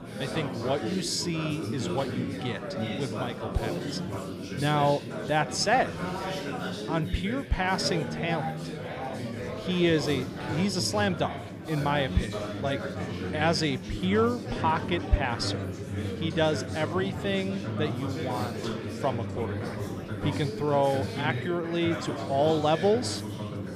I think what you see is what you get with Michael Penix. Now that said, on pure passing talent, he is a he's a slam dunk in my opinion. Like as a peer pocket passer, he does everything that you want from a quarterback. He can throw accurately to all levels.